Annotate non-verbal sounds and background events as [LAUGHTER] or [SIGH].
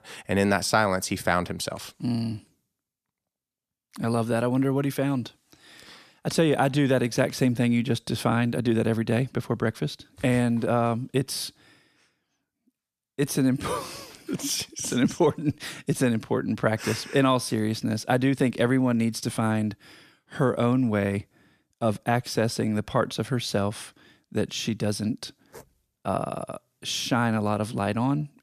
and in that silence he found himself mm. i love that i wonder what he found I tell you, I do that exact same thing you just defined. I do that every day before breakfast. And um, it's, it's, an imp- [LAUGHS] it's, an important, it's an important practice in all seriousness. I do think everyone needs to find her own way of accessing the parts of herself that she doesn't uh, shine a lot of light on